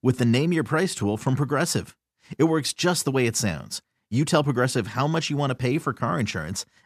with the Name Your Price tool from Progressive. It works just the way it sounds you tell progressive how much you want to pay for car insurance